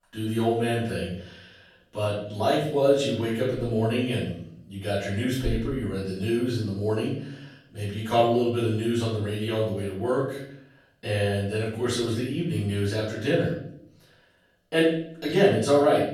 do the old man thing. But life was you'd wake up in the morning and you got your newspaper, you read the news in the morning. Maybe you caught a little bit of news on the radio on the way to work. And then, of course, it was the evening news after dinner. And again, it's all right,